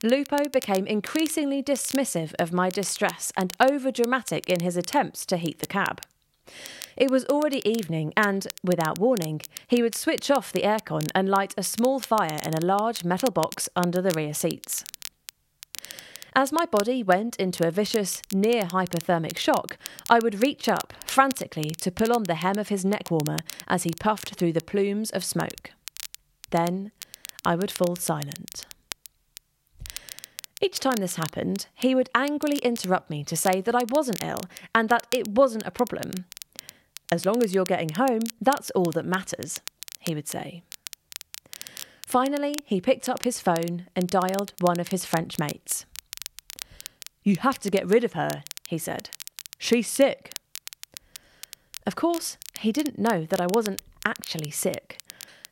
Lupo became increasingly dismissive of my distress and overdramatic in his attempts to heat the cab. It was already evening, and without warning, he would switch off the aircon and light a small fire in a large metal box under the rear seats. As my body went into a vicious near-hypothermic shock, I would reach up frantically to pull on the hem of his neck warmer as he puffed through the plumes of smoke. Then, I would fall silent. Each time this happened, he would angrily interrupt me to say that I wasn't ill and that it wasn't a problem. As long as you're getting home, that's all that matters, he would say. Finally, he picked up his phone and dialed one of his French mates. You have to get rid of her, he said. She's sick. Of course, he didn't know that I wasn't actually sick